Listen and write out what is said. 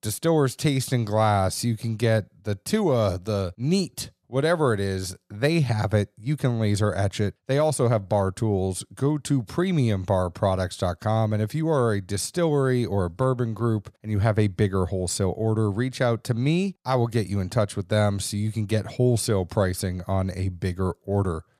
Distillers taste in glass. You can get the Tua, the Neat, whatever it is. They have it. You can laser etch it. They also have bar tools. Go to premiumbarproducts.com. And if you are a distillery or a bourbon group and you have a bigger wholesale order, reach out to me. I will get you in touch with them so you can get wholesale pricing on a bigger order.